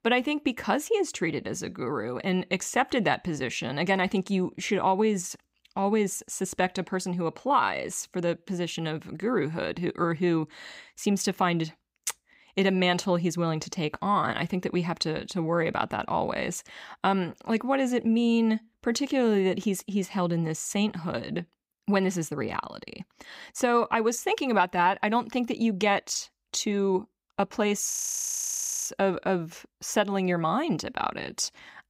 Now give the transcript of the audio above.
But I think because he is treated as a guru and accepted that position again, I think you should always always suspect a person who applies for the position of guruhood who, or who seems to find. It a mantle he's willing to take on. I think that we have to, to worry about that always. Um, like, what does it mean, particularly that he's he's held in this sainthood when this is the reality? So I was thinking about that. I don't think that you get to a place of of settling your mind about it.